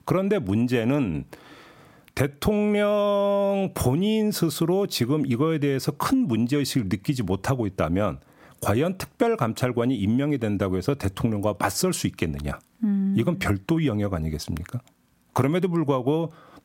그런데 문제는. 대통령 본인 스스로 지금 이거에 대해서 큰 문제 의식을 느끼지 못하고 있다면 과연 특별 감찰관이 임명이 된다고 해서 대통령과 맞설 수 있겠느냐. 이건 별도의 영역 아니겠습니까? 그럼에도 불구하고